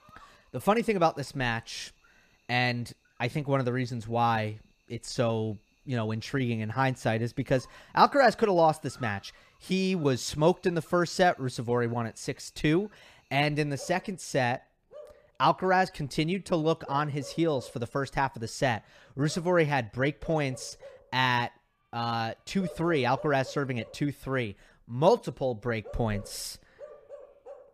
The funny thing about this match, and I think one of the reasons why it's so, you know, intriguing in hindsight is because Alcaraz could have lost this match. He was smoked in the first set, Rusivori won at six two. And in the second set, Alcaraz continued to look on his heels for the first half of the set. Rusivori had breakpoints at two uh, three. Alcaraz serving at two three. Multiple breakpoints.